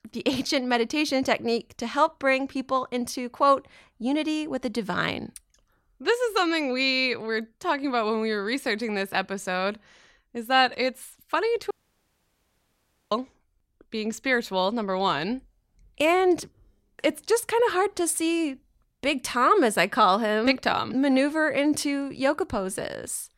the ancient meditation technique to help bring people into quote unity with the divine this is something we were talking about when we were researching this episode is that it's funny to markle being spiritual number one and it's just kind of hard to see big tom as i call him big tom maneuver into yoga poses